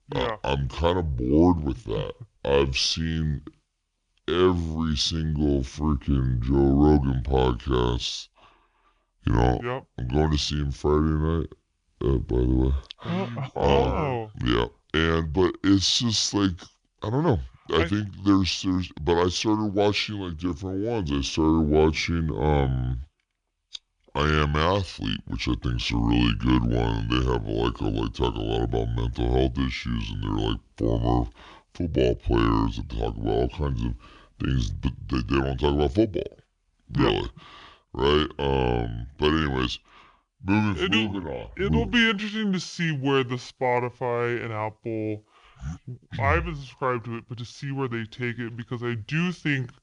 I, I'm kind of bored with that. I've seen every single freaking Joe Rogan podcast. You know, yep. I'm going to see him Friday night. Uh, by the way, oh. um, yeah, and but it's just like I don't know, I think there's there's but I started watching like different ones. I started watching um I Am Athlete, which I think is a really good one. And they have a, like a like talk a lot about mental health issues, and they're like former football players that talk about all kinds of things, but they, they don't talk about football really, yep. right? Um, but anyways, moving it moving it, on, it'll moving. be interesting to see where the Spotify and Apple I've not subscribed to it, but to see where they take it because I do think